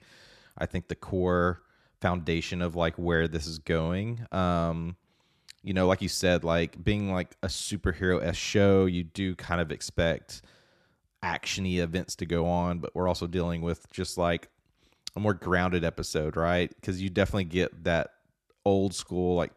I think the core foundation of like where this is going. Um, you know like you said like being like a superhero s show you do kind of expect actiony events to go on, but we're also dealing with just like a more grounded episode, right? Because you definitely get that old school like